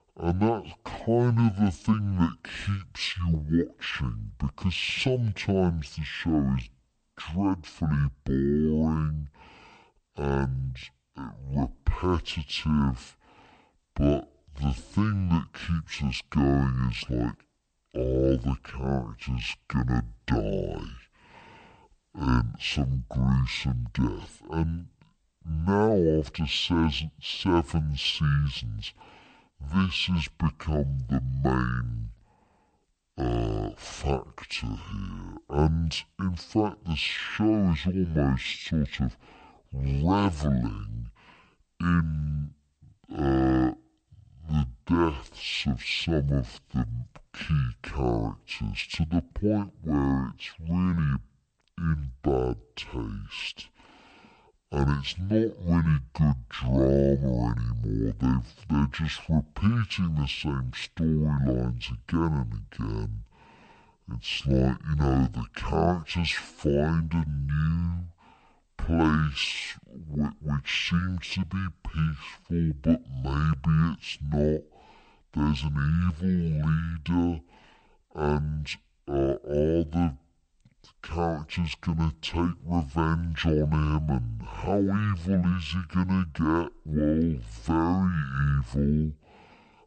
And that's kind of the thing that keeps you watching because sometimes the show is dreadfully boring and repetitive, but the thing that keeps us going is like, are the characters gonna die in some gruesome death? And now, after seven seasons, this has become the main uh, factor here. And in fact, the show is almost sort of reveling in uh the deaths of some of the key characters to the point where it's really in bad taste and it's not really good drama anymore they've they're just repeating the same storylines again and again it's like you know the characters find a new place w- which seems to be peaceful but maybe it's not there's an evil leader and uh, are the characters going to take revenge on him and how evil is he going to get well very evil